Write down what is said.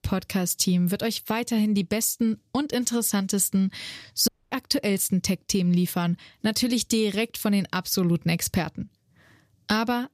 Podcast-Team wird euch weiterhin die besten und interessantesten sowie aktuellsten Tech-Themen liefern, natürlich direkt von den absoluten Experten. Aber